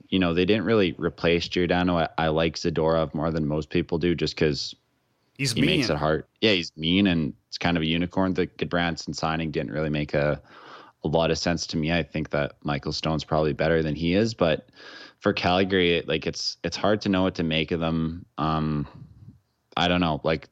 you know they didn't really replace Giordano. I, I like Zadorov more than most people do, just because he mean. makes it hard. Yeah, he's mean and it's kind of a unicorn. The and signing didn't really make a a lot of sense to me. I think that Michael Stone's probably better than he is. But for Calgary, like it's it's hard to know what to make of them. Um, I don't know. Like,